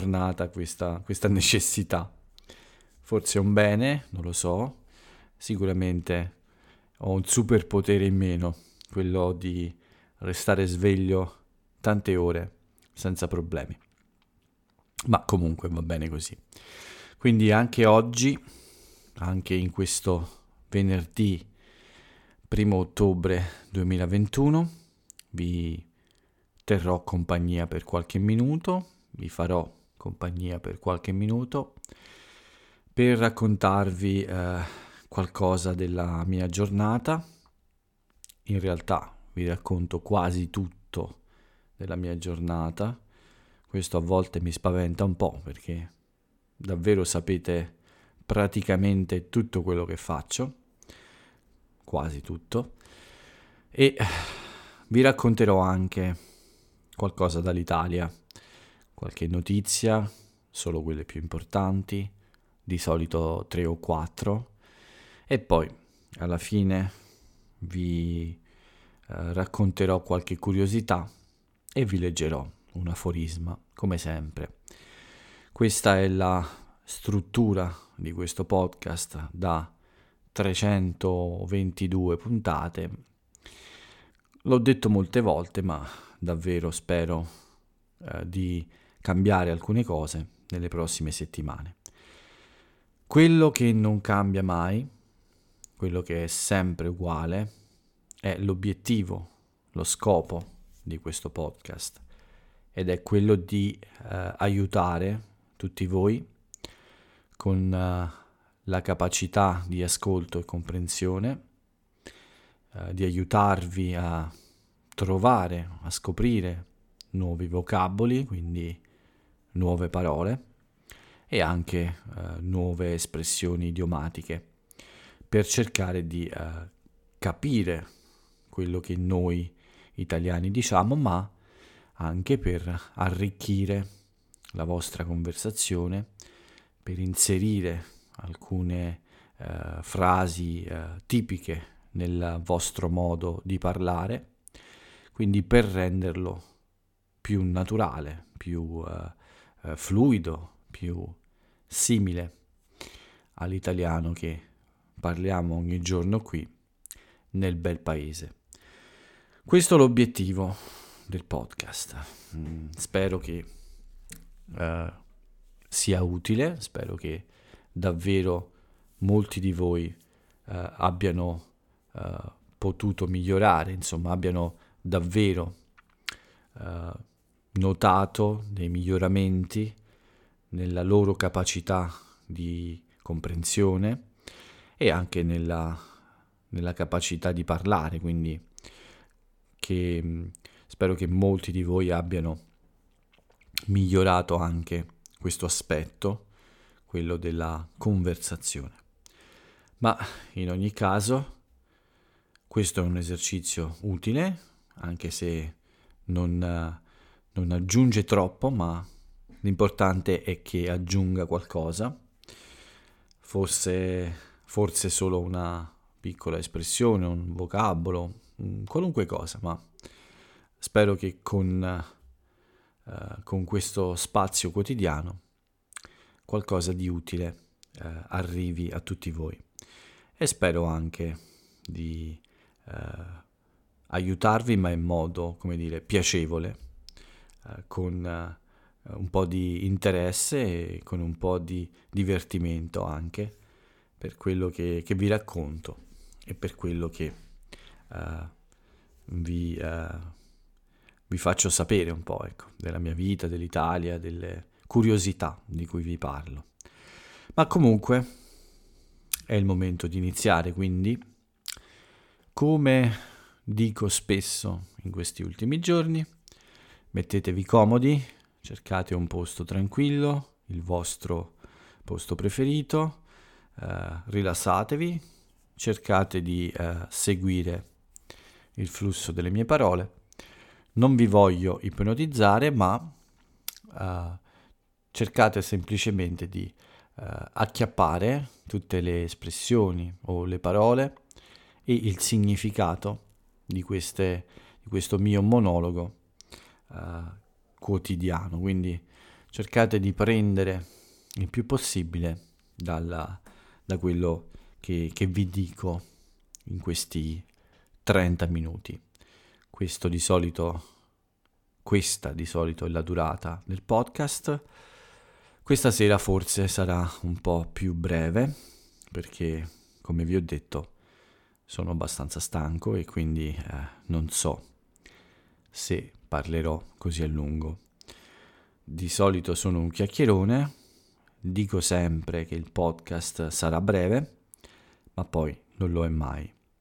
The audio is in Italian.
questa, questa necessità forse è un bene, non lo so, sicuramente ho un super potere in meno, quello di restare sveglio tante ore senza problemi, ma comunque va bene così, quindi anche oggi, anche in questo venerdì 1 ottobre 2021, vi terrò compagnia per qualche minuto, vi farò compagnia per qualche minuto. Per raccontarvi eh, qualcosa della mia giornata, in realtà vi racconto quasi tutto della mia giornata, questo a volte mi spaventa un po' perché davvero sapete praticamente tutto quello che faccio, quasi tutto, e vi racconterò anche qualcosa dall'Italia, qualche notizia, solo quelle più importanti di solito 3 o 4 e poi alla fine vi racconterò qualche curiosità e vi leggerò un aforisma come sempre questa è la struttura di questo podcast da 322 puntate l'ho detto molte volte ma davvero spero eh, di cambiare alcune cose nelle prossime settimane quello che non cambia mai, quello che è sempre uguale, è l'obiettivo, lo scopo di questo podcast ed è quello di eh, aiutare tutti voi con eh, la capacità di ascolto e comprensione, eh, di aiutarvi a trovare, a scoprire nuovi vocaboli, quindi nuove parole e anche eh, nuove espressioni idiomatiche per cercare di eh, capire quello che noi italiani diciamo, ma anche per arricchire la vostra conversazione, per inserire alcune eh, frasi eh, tipiche nel vostro modo di parlare, quindi per renderlo più naturale, più eh, fluido, più simile all'italiano che parliamo ogni giorno qui nel bel paese. Questo è l'obiettivo del podcast. Mm. Spero che eh, sia utile, spero che davvero molti di voi eh, abbiano eh, potuto migliorare, insomma abbiano davvero eh, notato dei miglioramenti nella loro capacità di comprensione e anche nella, nella capacità di parlare, quindi che, spero che molti di voi abbiano migliorato anche questo aspetto, quello della conversazione. Ma in ogni caso questo è un esercizio utile, anche se non, non aggiunge troppo, ma... L'importante è che aggiunga qualcosa, forse, forse solo una piccola espressione, un vocabolo, qualunque cosa, ma spero che con, uh, con questo spazio quotidiano qualcosa di utile uh, arrivi a tutti voi e spero anche di uh, aiutarvi ma in modo, come dire, piacevole uh, con... Uh, un po' di interesse e con un po' di divertimento anche per quello che, che vi racconto e per quello che uh, vi, uh, vi faccio sapere un po' ecco, della mia vita dell'italia delle curiosità di cui vi parlo ma comunque è il momento di iniziare quindi come dico spesso in questi ultimi giorni mettetevi comodi cercate un posto tranquillo il vostro posto preferito uh, rilassatevi cercate di uh, seguire il flusso delle mie parole non vi voglio ipnotizzare ma uh, cercate semplicemente di uh, acchiappare tutte le espressioni o le parole e il significato di queste di questo mio monologo uh, Quotidiano, quindi cercate di prendere il più possibile dalla, da quello che, che vi dico in questi 30 minuti questo di solito questa di solito è la durata del podcast questa sera forse sarà un po più breve perché come vi ho detto sono abbastanza stanco e quindi eh, non so se parlerò così a lungo di solito sono un chiacchierone dico sempre che il podcast sarà breve ma poi non lo è mai